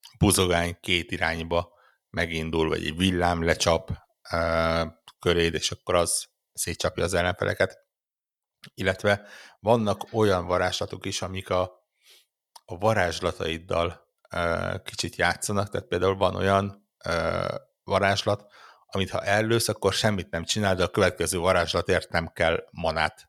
buzogány két irányba megindul, vagy egy villám lecsap köréd, és akkor az szétcsapja az ellenfeleket. Illetve vannak olyan varázslatok is, amik a, a varázslataiddal e, kicsit játszanak. Tehát például van olyan e, varázslat, amit ha ellősz, akkor semmit nem csinál, de a következő varázslatért nem kell manát